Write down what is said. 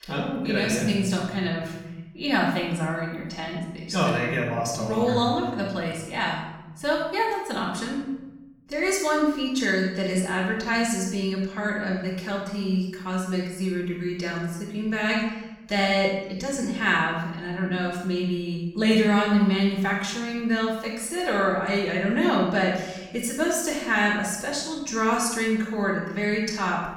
Oh, good. You know, some things don't kind of. You know things are in your tent. They just oh, they get lost all roll over. all over the place. Yeah. So yeah, that's an option. There is one feature that is advertised as being a part of the Kelty Cosmic Zero Degree Down Sleeping Bag that it doesn't have, and I don't know if maybe later on in manufacturing they'll fix it, or I, I don't know. But it's supposed to have a special drawstring cord at the very top